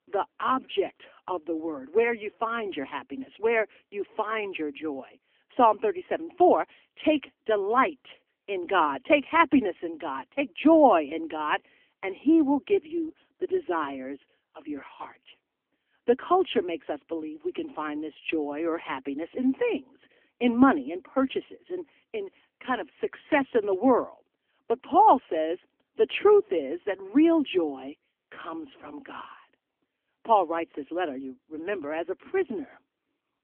the object of the word, where you find your happiness, where you find your joy. Psalm 37, 4, take delight in God, take happiness in God, take joy in God, and he will give you the desires of your heart. The culture makes us believe we can find this joy or happiness in things, in money, in purchases, in, in kind of success in the world. But Paul says, the truth is that real joy comes from God. Paul writes this letter, you remember, as a prisoner,